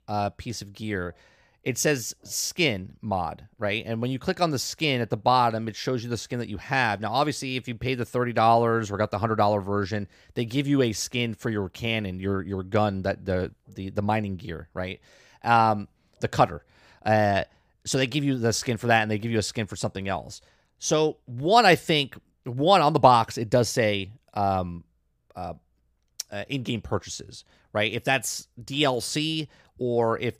uh piece of gear it says skin mod right and when you click on the skin at the bottom it shows you the skin that you have now obviously if you pay the thirty dollars or got the hundred dollar version they give you a skin for your cannon your your gun that the the the mining gear right um the cutter uh so they give you the skin for that and they give you a skin for something else so, one, I think, one, on the box, it does say um, uh, uh, in game purchases, right? If that's DLC or if